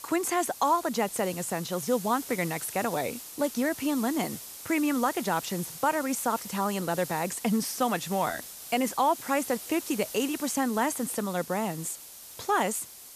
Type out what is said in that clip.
Quince has all the jet setting essentials you'll want for your next getaway, like European linen, premium luggage options, buttery soft Italian leather bags, and so much more. And is all priced at 50 to 80% less than similar brands. Plus,